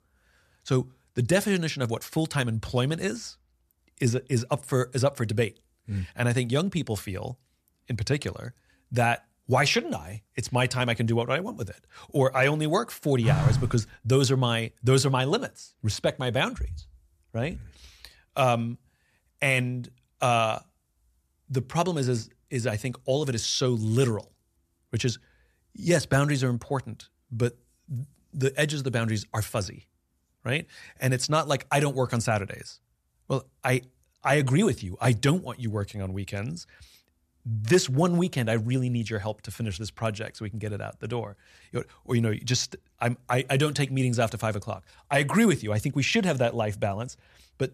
So the definition of what full time employment is is is up for is up for debate. Mm. And I think young people feel, in particular, that why shouldn't I? It's my time. I can do what I want with it. Or I only work forty hours because those are my those are my limits. Respect my boundaries, right? Um, and. Uh, the problem is, is is i think all of it is so literal which is yes boundaries are important but the edges of the boundaries are fuzzy right and it's not like i don't work on saturdays well i i agree with you i don't want you working on weekends this one weekend, I really need your help to finish this project so we can get it out the door. Or, you know, just I'm, I, I don't take meetings after five o'clock. I agree with you. I think we should have that life balance. But